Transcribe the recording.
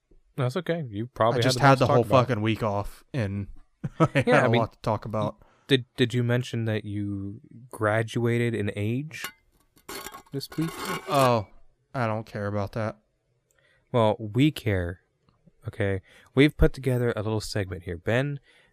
that's okay you probably I had just the had the to whole fucking week off and I yeah had a i a mean, lot to talk about did, did you mention that you graduated in age this week oh i don't care about that well we care okay we've put together a little segment here ben